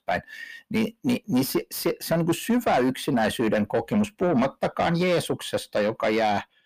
niin, niin, niin se, se on niin kuin syvä yksinäisyyden kokemus, puhumattakaan Jeesuksesta, joka jää